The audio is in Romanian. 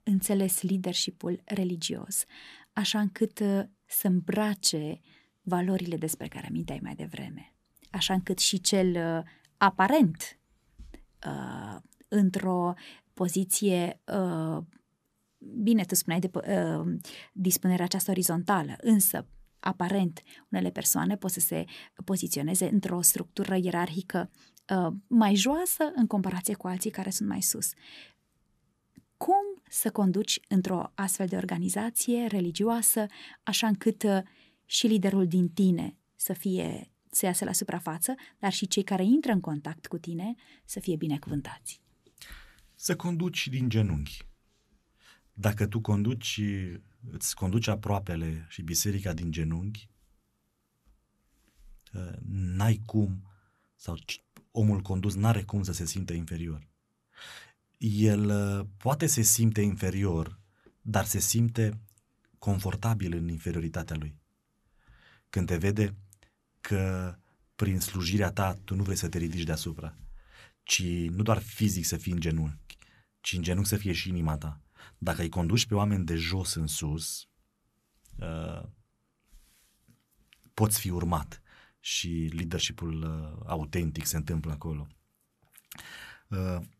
înțeles leadershipul religios, așa încât uh, să îmbrace valorile despre care aminteai mai devreme? Așa încât și cel uh, aparent, uh, într-o poziție uh, Bine, tu spuneai de dispunerea această orizontală, însă, aparent, unele persoane pot să se poziționeze într-o structură ierarhică mai joasă în comparație cu alții care sunt mai sus. Cum să conduci într-o astfel de organizație religioasă, așa încât și liderul din tine să fie să iasă la suprafață, dar și cei care intră în contact cu tine să fie binecuvântați? Să conduci din genunchi dacă tu conduci, îți conduci aproapele și biserica din genunchi, n-ai cum, sau omul condus n-are cum să se simte inferior. El poate se simte inferior, dar se simte confortabil în inferioritatea lui. Când te vede că prin slujirea ta tu nu vrei să te ridici deasupra, ci nu doar fizic să fii în genunchi, ci în genunchi să fie și inima ta. Dacă îi conduci pe oameni de jos în sus, uh, poți fi urmat și leadershipul uh, autentic se întâmplă acolo.